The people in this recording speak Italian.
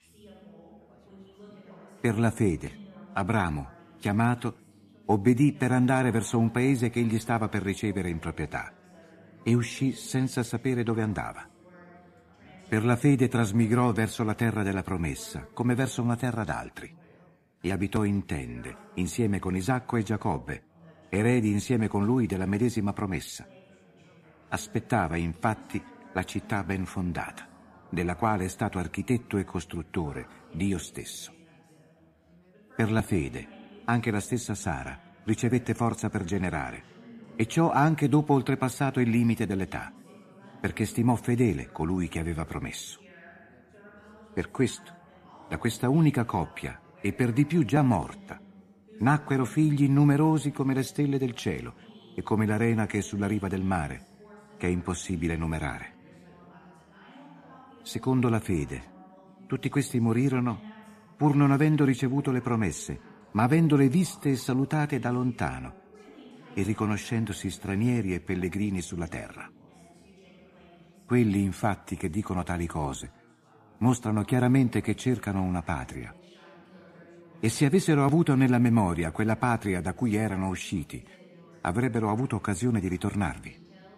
Per la fede Abramo, chiamato, obbedì per andare verso un paese che egli stava per ricevere in proprietà e uscì senza sapere dove andava. Per la fede trasmigrò verso la terra della promessa, come verso una terra d'altri, e abitò in tende, insieme con Isacco e Giacobbe, eredi insieme con lui della medesima promessa. Aspettava, infatti, la città ben fondata, della quale è stato architetto e costruttore Dio stesso. Per la fede, anche la stessa Sara ricevette forza per generare, e ciò anche dopo oltrepassato il limite dell'età perché stimò fedele colui che aveva promesso. Per questo, da questa unica coppia, e per di più già morta, nacquero figli numerosi come le stelle del cielo e come l'arena che è sulla riva del mare, che è impossibile numerare. Secondo la fede, tutti questi morirono pur non avendo ricevuto le promesse, ma avendole viste e salutate da lontano, e riconoscendosi stranieri e pellegrini sulla terra. Quelli infatti che dicono tali cose mostrano chiaramente che cercano una patria. E se avessero avuto nella memoria quella patria da cui erano usciti, avrebbero avuto occasione di ritornarvi.